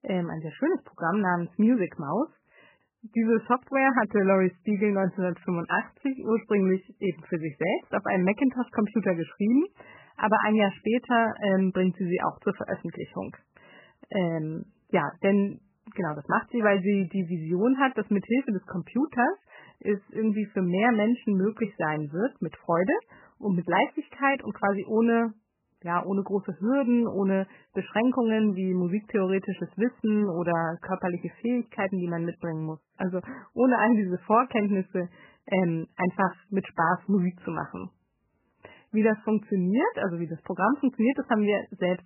ähm, ein sehr schönes Programm namens Music Mouse. Diese Software hatte Laurie Spiegel 1985 ursprünglich eben für sich selbst auf einem Macintosh Computer geschrieben, aber ein Jahr später ähm, bringt sie sie auch zur Veröffentlichung. Ähm, ja, denn genau das macht sie weil sie die vision hat dass mit hilfe des computers es irgendwie für mehr menschen möglich sein wird mit freude und mit leichtigkeit und quasi ohne, ja, ohne große hürden ohne beschränkungen wie musiktheoretisches wissen oder körperliche fähigkeiten die man mitbringen muss also ohne all diese vorkenntnisse ähm, einfach mit spaß musik zu machen. wie das funktioniert also wie das programm funktioniert das haben wir